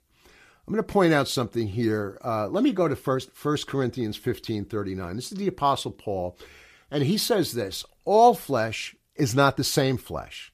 I'm going to point out something here. Uh, let me go to First 1 Corinthians 15.39. This is the Apostle Paul. And he says this, all flesh is not the same flesh.